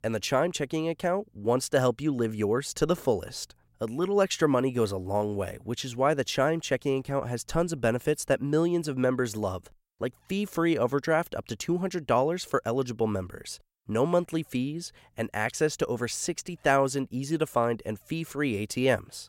and the Chime Checking Account wants to help you live yours to the fullest. A little extra money goes a long way, which is why the Chime Checking Account has tons of benefits that millions of members love, like fee free overdraft up to $200 for eligible members, no monthly fees, and access to over 60,000 easy to find and fee free ATMs.